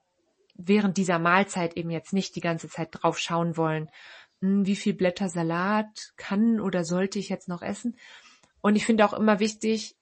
Während dieser Mahlzeit eben jetzt nicht die ganze Zeit drauf schauen wollen, wie viel Blätter Salat kann oder sollte ich jetzt noch essen. Und ich finde auch immer wichtig,